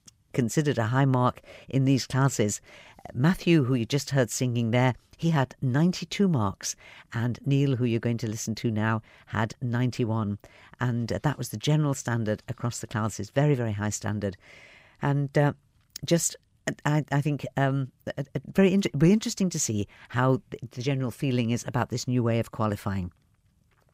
considered a high mark in these classes. matthew, who you just heard singing there, he had 92 marks and neil, who you're going to listen to now, had 91. and that was the general standard across the classes. very, very high standard. and uh, just, i, I think, um, very, inter- very interesting to see how the general feeling is about this new way of qualifying.